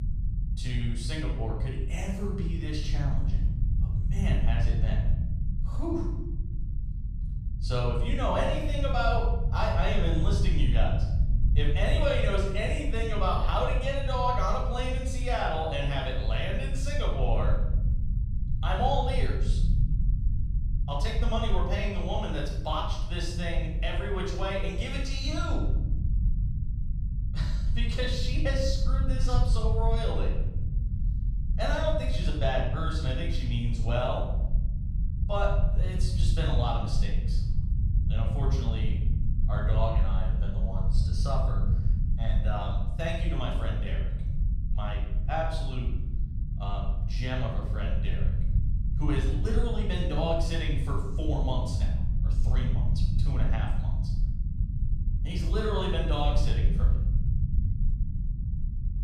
To Singapore could ever be this challenging. But man, has it been. Whew. So if you know anything about, I, I am enlisting you guys. If anybody knows anything about how to get a dog on a plane in Seattle and have it land in Singapore, I'm all ears. I'll take the money we're paying the woman that's botched this thing every which way and give it to you. because she has screwed this up so royally. And I don't think she's a bad person. I think she means well. But it's just been a lot of mistakes. And unfortunately, our dog and I have been the ones to suffer. And um, thank you to my friend Derek, my absolute um, gem of a friend Derek, who has literally been dog sitting for four months now, or three months, or two and a half months. He's literally been dog sitting for me.